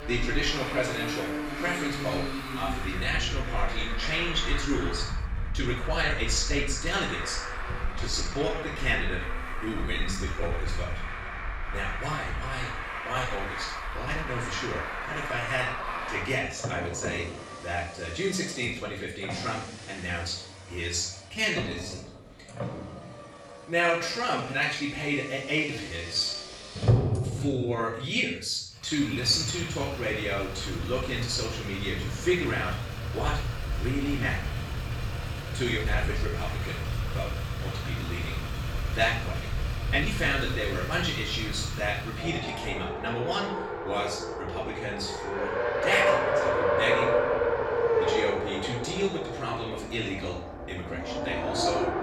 the traditional presidential preference poll after the national party changed its rules to require a state's delegates to support the candidate who wins the caucus vote now why why why august well i don't know for sure but if i had to guess i would say that uh, june 16 2015 trump announced his candidacy now, Trump had actually paid aid of his for years to listen to talk radio, to look into social media, to figure out what really mattered to your average Republican voter or to people leaning that way. And he found that there were a bunch of issues that repeatedly came up. Number one was Republicans for decades have been begging the GOP to deal with the problem of illegal immigration. They also